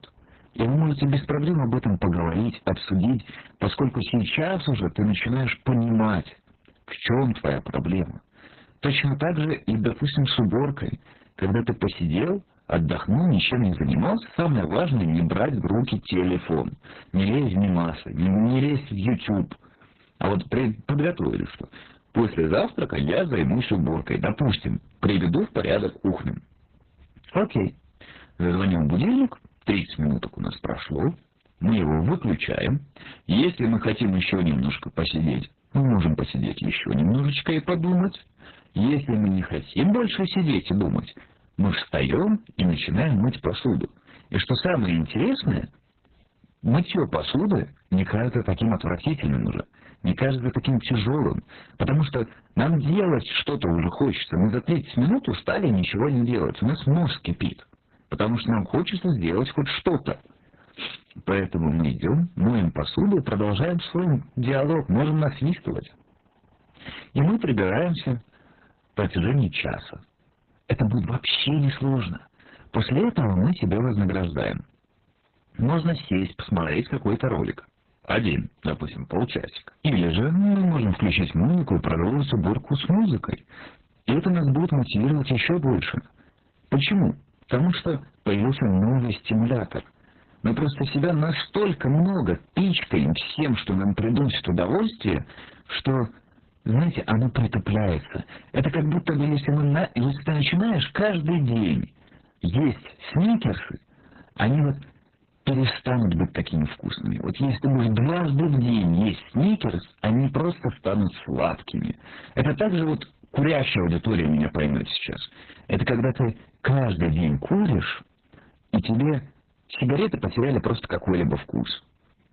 И вы можете без проблем об этом поговорить, обсудить, поскольку сейчас уже ты начинаешь понимать, в чем твоя проблема. Точно так же и, допустим, с уборкой, когда ты посидел. Отдохнул, ничем не занимался. Самое важное не брать в руки телефон, не лезть в мимасы, не, не лезть в YouTube. А вот при, подготовили, что после завтрака я займусь уборкой допустим, приведу в порядок кухню. Окей. Okay. Зазвонил будильник: 30 минуток у нас прошло. Мы его выключаем. Если мы хотим еще немножко посидеть, мы можем посидеть еще немножечко и подумать. Если мы не хотим больше сидеть и думать, мы встаем и начинаем мыть посуду. И что самое интересное, мытье посуды не кажется таким отвратительным уже, не кажется таким тяжелым, потому что нам делать что-то уже хочется. Мы за 30 минут устали ничего не делать. У нас мозг кипит, потому что нам хочется сделать хоть что-то. Поэтому мы идем, моем посуду и продолжаем свой диалог. Можем насвистывать. И мы прибираемся в протяжении часа. Это будет вообще несложно. После этого мы себя вознаграждаем. Можно сесть, посмотреть какой-то ролик. Один, допустим, полчасик. Или же мы можем включить музыку и продолжить уборку с музыкой. И это нас будет мотивировать еще больше. Почему? Потому что появился новый стимулятор. Мы просто себя настолько много пичкаем всем, что нам приносит удовольствие, что знаете, оно притупляется. Это как будто бы, если, мы на... если ты начинаешь каждый день есть сникерсы, они вот перестанут быть такими вкусными. Вот если ты будешь дважды в день есть сникерс, они просто станут сладкими. Это также вот курящая аудитория меня поймет сейчас. Это когда ты каждый день куришь, и тебе сигареты потеряли просто какой-либо вкус.